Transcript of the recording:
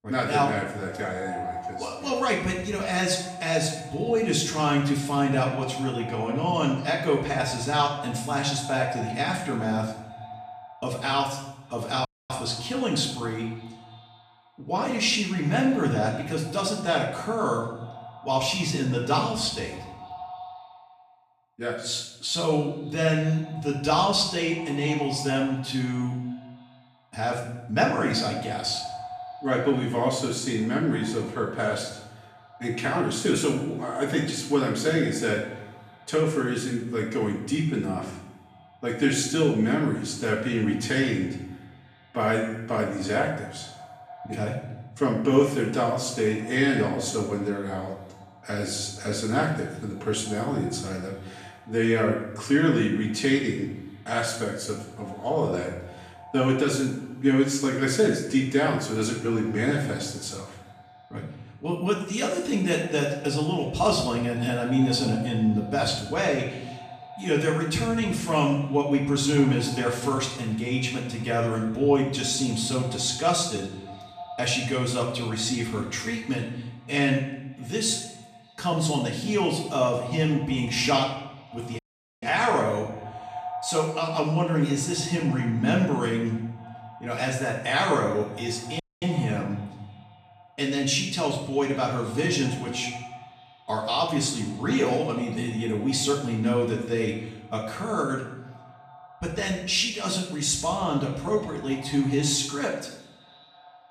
Right. Not now, that matter for that guy anyway. because well, well, right. Know. But, you know, as, as Boyd is trying to find out what's really going on, Echo passes out and flashes back to the aftermath of, Alf, of Alpha's killing spree. Why does she remember that? Because doesn't that occur while she's in the doll state? yes so then the doll state enables them to have memories i guess right but we've also seen memories of her past encounters too so i think just what i'm saying is that topher isn't like going deep enough like there's still memories that are being retained by by these actives okay yeah, from both their doll state and also when they're out as as an active with a personality inside them, they are clearly retaining aspects of, of all of that. Though it doesn't, you know, it's like I said, it's deep down, so it doesn't really manifest itself. Right. Well, what the other thing that, that is a little puzzling, and and I mean this in a, in the best way, you know, they're returning from what we presume is their first engagement together, and Boyd just seems so disgusted as she goes up to receive her treatment, and this. Comes on the heels of him being shot with the arrow. So I'm wondering, is this him remembering, you know, as that arrow is in him? And then she tells Boyd about her visions, which are obviously real. I mean, you know, we certainly know that they occurred, but then she doesn't respond appropriately to his script.